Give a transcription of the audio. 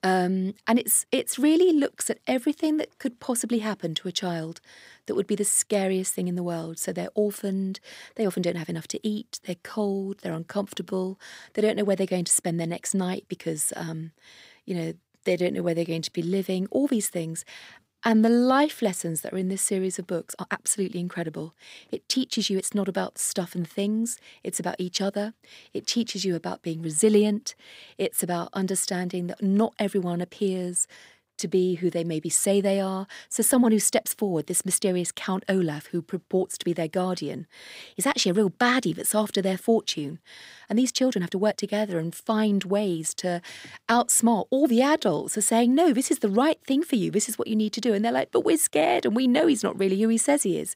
and it's, it's really looks at everything that could possibly happen to a child that would be the scariest thing in the world so they're orphaned they often don't have enough to eat they're cold they're uncomfortable they don't know where they're going to spend their next night because um, you know they don't know where they're going to be living, all these things. And the life lessons that are in this series of books are absolutely incredible. It teaches you it's not about stuff and things, it's about each other. It teaches you about being resilient. It's about understanding that not everyone appears to be who they maybe say they are. So, someone who steps forward, this mysterious Count Olaf, who purports to be their guardian, is actually a real baddie that's after their fortune. And these children have to work together and find ways to outsmart. All the adults are saying, no, this is the right thing for you. This is what you need to do. And they're like, but we're scared and we know he's not really who he says he is.